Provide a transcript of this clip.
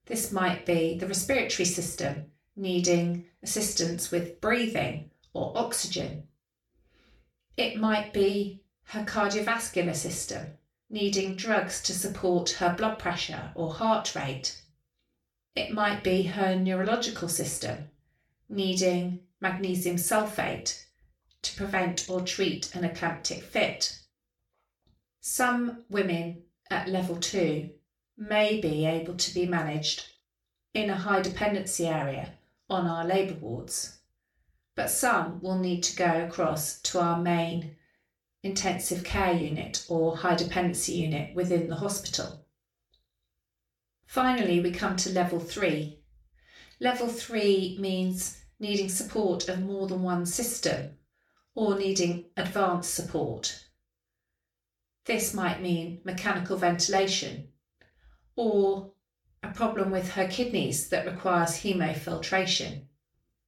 This might be the respiratory system needing assistance with breathing or oxygen. It might be her cardiovascular system needing drugs to support her blood pressure or heart rate it might be her neurological system needing magnesium sulfate to prevent or treat an eclamptic fit some women at level 2 may be able to be managed in a high dependency area on our labour wards but some will need to go across to our main Intensive care unit or high dependency unit within the hospital. Finally, we come to level three. Level three means needing support of more than one system or needing advanced support. This might mean mechanical ventilation or a problem with her kidneys that requires hemofiltration.